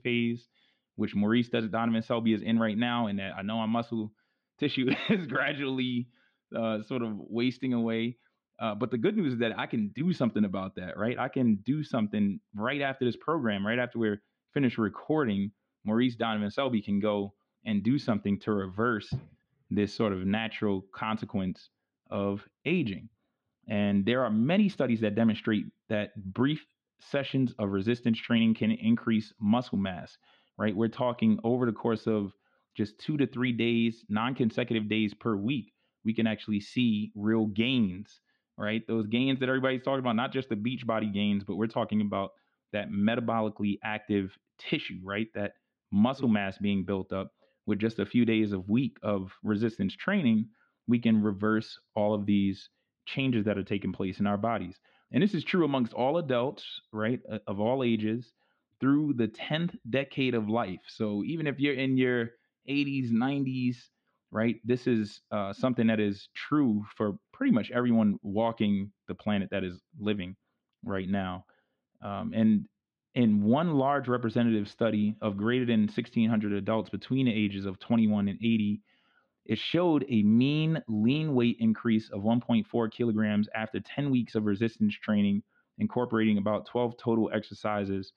phase, which Maurice does, Donovan Selby is in right now, and that I know our muscle tissue is gradually uh, sort of wasting away. Uh, but the good news is that I can do something about that, right? I can do something right after this program, right after we're finished recording, Maurice Donovan Selby can go and do something to reverse this sort of natural consequence of aging. And there are many studies that demonstrate that brief sessions of resistance training can increase muscle mass, right? We're talking over the course of just two to three days, non consecutive days per week, we can actually see real gains. Right. Those gains that everybody's talking about, not just the beach body gains, but we're talking about that metabolically active tissue, right? That muscle mass being built up with just a few days of week of resistance training, we can reverse all of these changes that are taking place in our bodies. And this is true amongst all adults, right? Of all ages through the 10th decade of life. So even if you're in your 80s, 90s, right? This is uh, something that is true for pretty much everyone walking the planet that is living right now. Um, and in one large representative study of greater than 1600 adults between the ages of 21 and 80, it showed a mean lean weight increase of 1.4 kilograms after 10 weeks of resistance training, incorporating about 12 total exercises